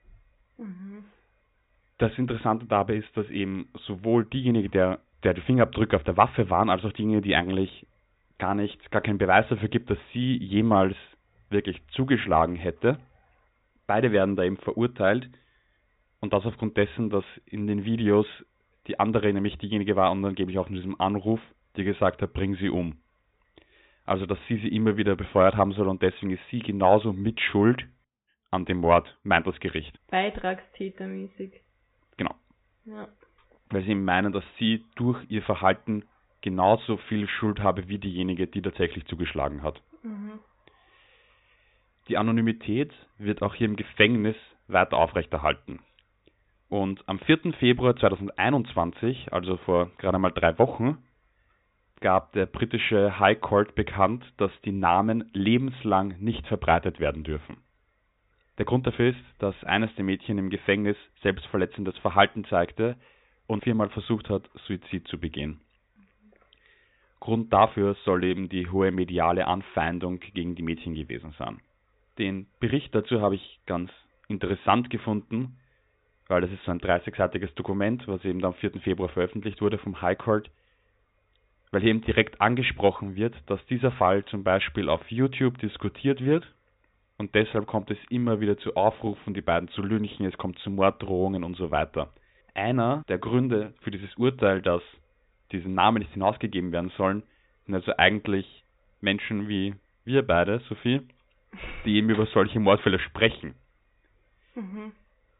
Mhm. Das Interessante dabei ist, dass eben sowohl diejenige, der, der die Fingerabdrücke auf der Waffe waren, als auch diejenige, die eigentlich gar nicht, gar keinen Beweis dafür gibt, dass sie jemals wirklich zugeschlagen hätte, beide werden da eben verurteilt. Und das aufgrund dessen, dass in den Videos die andere nämlich diejenige war und dann gebe ich auch in diesem Anruf, die gesagt hat, bring sie um. Also, dass sie sie immer wieder befeuert haben soll und deswegen ist sie genauso mit Schuld an dem Mord, meint das Gericht. Beitragstätermäßig. Weil sie meinen, dass sie durch ihr Verhalten genauso viel Schuld habe wie diejenige, die tatsächlich zugeschlagen hat. Mhm. Die Anonymität wird auch hier im Gefängnis weiter aufrechterhalten. Und am 4. Februar 2021, also vor gerade mal drei Wochen, gab der britische High Court bekannt, dass die Namen lebenslang nicht verbreitet werden dürfen. Der Grund dafür ist, dass eines der Mädchen im Gefängnis selbstverletzendes Verhalten zeigte und viermal versucht hat, Suizid zu begehen. Grund dafür soll eben die hohe mediale Anfeindung gegen die Mädchen gewesen sein. Den Bericht dazu habe ich ganz interessant gefunden, weil das ist so ein 30-seitiges Dokument, was eben am 4. Februar veröffentlicht wurde vom High Court, weil eben direkt angesprochen wird, dass dieser Fall zum Beispiel auf YouTube diskutiert wird. Und deshalb kommt es immer wieder zu Aufrufen, die beiden zu lynchen, es kommt zu Morddrohungen und so weiter. Einer der Gründe für dieses Urteil, dass diesen Namen nicht hinausgegeben werden sollen, sind also eigentlich Menschen wie wir beide, Sophie, die eben über solche Mordfälle sprechen. Mhm.